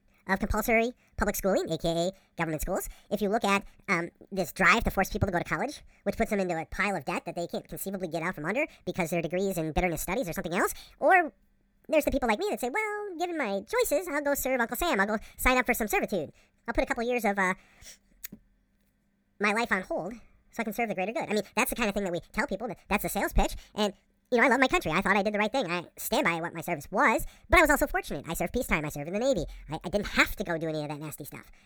of compulsory public schooling aka government schools if you look at um, this drive to force people to go to college, which puts them into a pile of debt that they can't conceivably get out from under because their degrees in bitterness studies or something else. or there's the people like me that say, well, given my choices, i'll go serve uncle sam, i'll go sign up for some servitude. i'll put a couple of years of uh, my life on hold. So, I can serve the greater good. I mean, that's the kind of thing that we tell people that that's the sales pitch. And, you know, I love my country. I thought I did the right thing. I stand by what my service was, but I was also fortunate. I served peacetime, I served in the Navy. I, I didn't have to go do any of that nasty stuff.